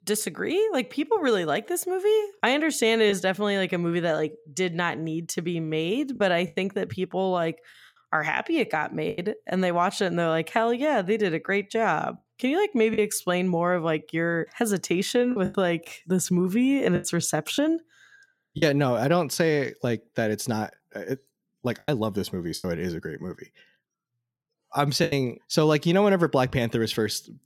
disagree? Like people really like this movie? I understand it is definitely like a movie that like did not need to be made, but I think that people like are happy it got made and they watch it and they're like, "Hell yeah, they did a great job." Can you like maybe explain more of like your hesitation with like this movie and its reception? Yeah, no, I don't say like that it's not it, like I love this movie, so it is a great movie i'm saying so like you know whenever black panther was first